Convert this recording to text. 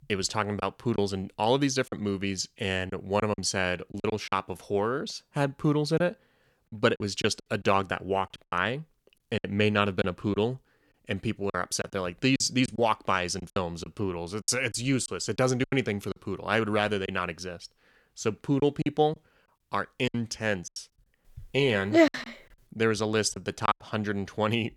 it was talking about poodles in all of these different movies, and one of them said "Little Shop of Horrors" had poodles in it, but it was just a dog that walked by, and it may not have been a poodle. And people were upset. They're like, "These these bys in films of poodles. It's it's useless. It doesn't do anything for the poodle. I would rather they not exist." So poodle people are intense, and there is a list of the top hundred and twenty